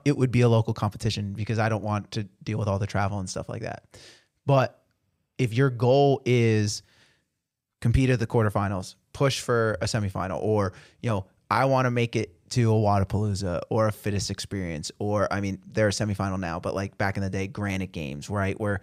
it would be a local competition because i don't want to deal with all the travel and stuff like that but if your goal is compete at the quarterfinals push for a semifinal or you know I want to make it to a Wadapalooza or a Fittest Experience or, I mean, they're a semifinal now, but like back in the day, Granite Games, right, where